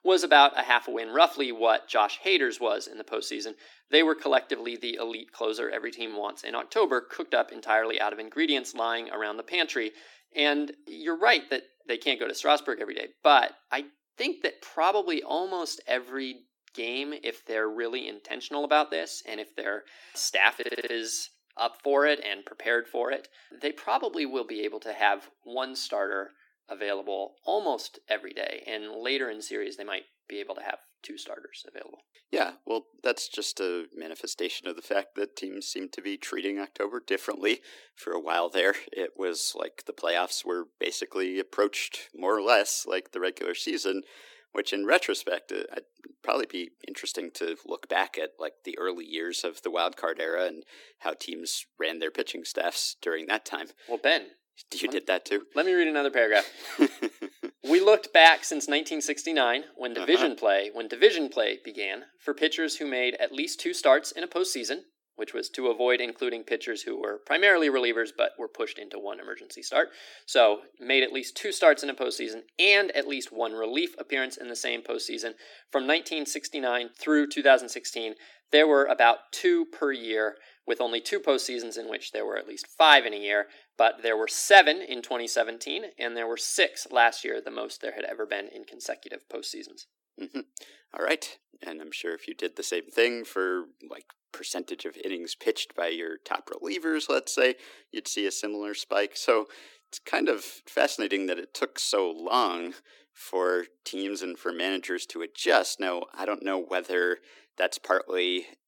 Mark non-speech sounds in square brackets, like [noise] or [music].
was about a half a win, roughly what Josh Hader's was in the postseason. They were collectively the elite closer every team wants in October, cooked up entirely out of ingredients lying around the pantry. And you're right that they can't go to Strasburg every day, but I think that probably almost every game if they're really intentional about this and if their staff is up for it and prepared for it they probably will be able to have one starter available almost every day and later in series they might be able to have two starters available yeah well that's just a manifestation of the fact that teams seem to be treating October differently for a while there it was like the playoffs were basically approached more or less like the regular season which in retrospect uh, i'd probably be interesting to look back at like the early years of the wildcard era and how teams ran their pitching staffs during that time well ben you me, did that too let me read another paragraph [laughs] we looked back since 1969 when division uh-huh. play when division play began for pitchers who made at least two starts in a postseason which was to avoid including pitchers who were primarily relievers but were pushed into one emergency start. So, made at least two starts in a postseason and at least one relief appearance in the same postseason. From 1969 through 2016, there were about two per year, with only two postseasons in which there were at least five in a year. But there were seven in 2017, and there were six last year, the most there had ever been in consecutive postseasons. Mm-hmm. All right. And I'm sure if you did the same thing for like Percentage of innings pitched by your top relievers, let's say, you'd see a similar spike. So it's kind of fascinating that it took so long for teams and for managers to adjust. Now, I don't know whether that's partly